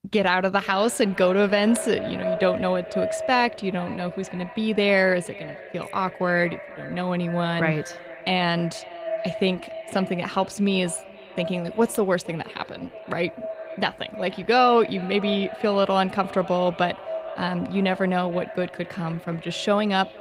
get out of the house and go to events. You know, you don't know what to expect. You don't know who's going to be there. Is it going to feel awkward if you don't know anyone? Right. And I think something that helps me is thinking like, what's the worst thing that happened? Right. Nothing. Like you go, you maybe feel a little uncomfortable, but um, you never know what good could come from just showing up.